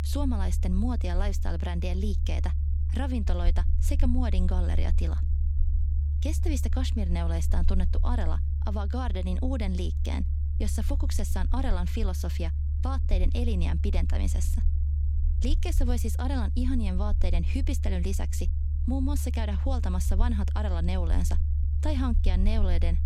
suomalaisten muotia ja lifestyle liikkeitä, ravintoloita sekä muodin galleriatila. Kestävistä kashmirneuleista on tunnettu Arela avaa Gardenin uuden liikkeen, jossa fokuksessa on Arelan filosofia vaatteiden elinjään pidentämisessä. Liikkeessä voi siis Arelan ihanien vaatteiden hypistelyn lisäksi muun muassa käydä huoltamassa vanhat arella neuleensa tai hankkia neuleiden